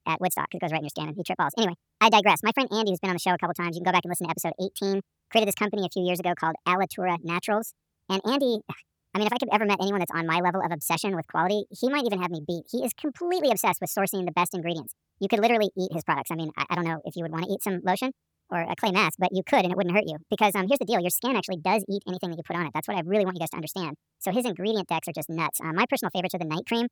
at Woodstock because it goes right in your skin, and he trip balls. Anyway, I digress. My friend Andy, who's been on the show a couple times, you can go back and listen to episode 18, created this company a few years ago called Alatura Naturals, and Andy. I mean, if I could ever met anyone that's on my level of obsession with quality, he might even have me beat. He is completely obsessed with sourcing the best ingredients. You could literally eat his products. I mean, I, I don't know if you would want to eat some lotion or a clay mask, but you could and it wouldn't hurt you. Because um, here's the deal your skin actually does eat anything that you put on it. That's what I really want you guys to understand. So his ingredient decks are just nuts. Uh, my personal favorites are the night cream.